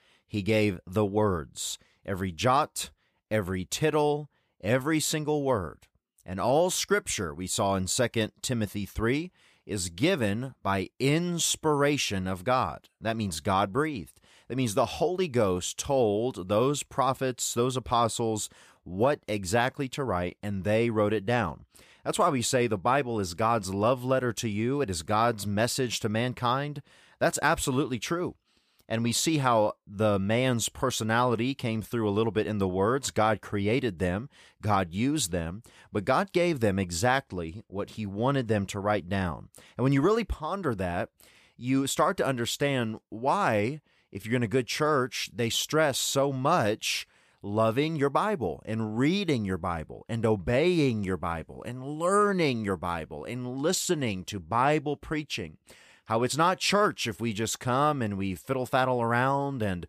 He gave the words. Every jot, every tittle, every single word. And all scripture we saw in 2 Timothy 3. Is given by inspiration of God. That means God breathed. That means the Holy Ghost told those prophets, those apostles, what exactly to write, and they wrote it down. That's why we say the Bible is God's love letter to you, it is God's message to mankind. That's absolutely true. And we see how the man's personality came through a little bit in the words. God created them, God used them, but God gave them exactly what he wanted them to write down. And when you really ponder that, you start to understand why, if you're in a good church, they stress so much. Loving your Bible and reading your Bible and obeying your Bible and learning your Bible and listening to Bible preaching. How it's not church if we just come and we fiddle faddle around and